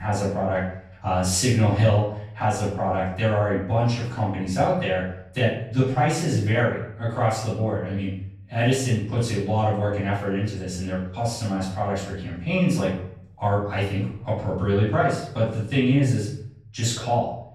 has a product uh, signal hill has a product there are a bunch of companies out there that the prices vary across the board i mean edison puts a lot of work and effort into this and their customized products for campaigns like are i think appropriately priced but the thing is is just call